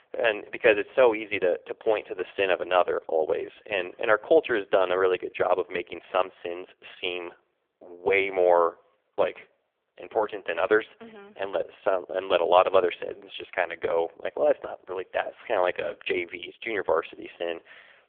and because it's so easy to to point to the sin of another always and mm-hmm. and our culture has done a really good job of making some sins seem way more like important than others mm-hmm. and let some and let a lot of other sins just kind of go like well that's not really that it's kind of like a jv it's junior varsity sin